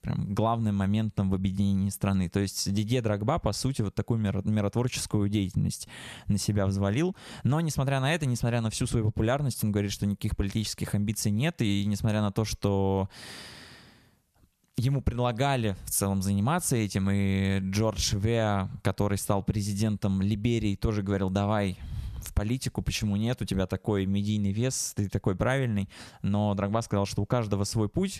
прям главным моментом в объединении страны. То есть Диде Драгба, по сути, вот такую миротворческую деятельность на себя взвалил. Но несмотря на это, несмотря на всю свою популярность, он говорит, что никаких политических амбиций нет, и несмотря на то, что... Ему предлагали в целом заниматься этим, и Джордж В., который стал президентом Либерии, тоже говорил, давай в политику, почему нет, у тебя такой медийный вес, ты такой правильный, но Драгба сказал, что у каждого свой путь,